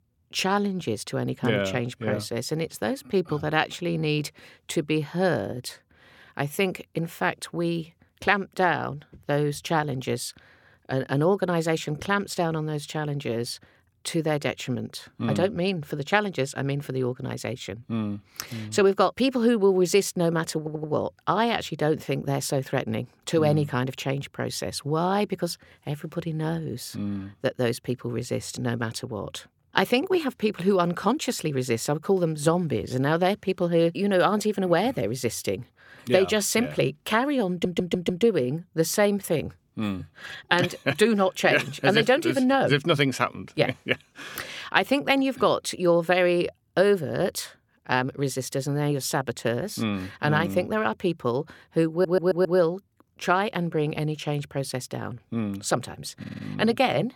challenges to any kind of change process. And it's those people that actually need to be heard. I think, in fact, we clamp down those challenges, an organization clamps down on those challenges. To their detriment. Mm. I don't mean for the challenges, I mean for the organisation. Mm. Mm. So we've got people who will resist no matter what. I actually don't think they're so threatening to mm. any kind of change process. Why? Because everybody knows mm. that those people resist no matter what. I think we have people who unconsciously resist. I would call them zombies. And now they're people who, you know, aren't even aware they're resisting. Yeah. They just simply yeah. carry on doing the same thing mm. and do not change. Yeah. And they if, don't as, even know. As if nothing's happened. Yeah. yeah. I think then you've got your very overt um, resistors and they're your saboteurs. Mm. And mm. I think there are people who will try and bring any change process down mm. sometimes. Mm. And again,